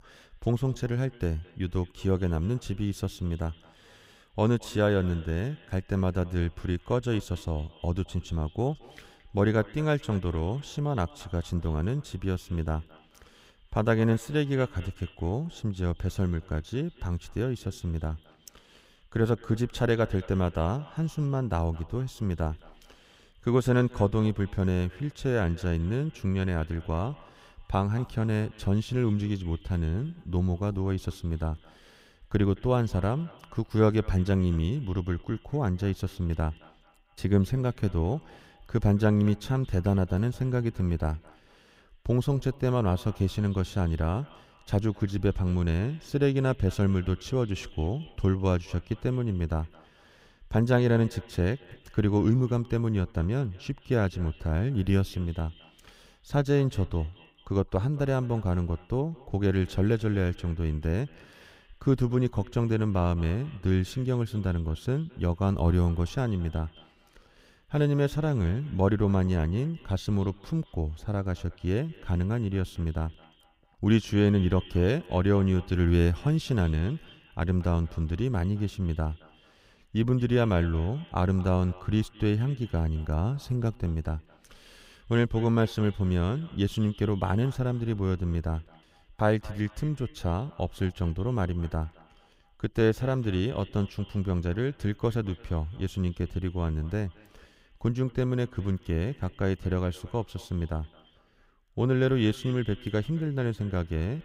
봉송채를 할때 유독 기억에 남는 집이 있었습니다. 어느 지하였는데 갈 때마다 늘 불이 꺼져 있어서 어두침침하고 머리가 띵할 정도로 심한 악취가 진동하는 집이었습니다. 바닥에는 쓰레기가 가득했고 심지어 배설물까지 방치되어 있었습니다. 그래서 그집 차례가 될 때마다 한숨만 나오기도 했습니다. 그곳에는 거동이 불편해 휠체에 앉아 있는 중년의 아들과 방 한켠에 전신을 움직이지 못하는 노모가 누워 있었습니다. 그리고 또한 사람 그 구역의 반장님이 무릎을 꿇고 앉아 있었습니다. 지금 생각해도 그 반장님이 참 대단하다는 생각이 듭니다. 봉송죄 때만 와서 계시는 것이 아니라 자주 그 집에 방문해 쓰레기나 배설물도 치워주시고 돌보아 주셨기 때문입니다. 반장이라는 직책 그리고 의무감 때문이었다면 쉽게 하지 못할 일이었습니다. 사제인 저도 그것도 한 달에 한번 가는 것도 고개를 절레절레 할 정도인데 그두 분이 걱정되는 마음에 늘 신경을 쓴다는 것은 여간 어려운 것이 아닙니다. 하느님의 사랑을 머리로만이 아닌 가슴으로 품고 살아가셨기에 가능한 일이었습니다. 우리 주에는 이렇게 어려운 이웃들을 위해 헌신하는 아름다운 분들이 많이 계십니다. 이분들이야말로 아름다운 그리스도의 향기가 아닌가 생각됩니다. 오늘 복음 말씀을 보면 예수님께로 많은 사람들이 모여듭니다. 발 디딜 틈조차 없을 정도로 말입니다. 그때 사람들이 어떤 중풍병자를 들것에 눕혀 예수님께 데리고 왔는데 군중 때문에 그분께 가까이 데려갈 수가 없었습니다. 오늘 내로 예수님을 뵙기가 힘들다는 생각에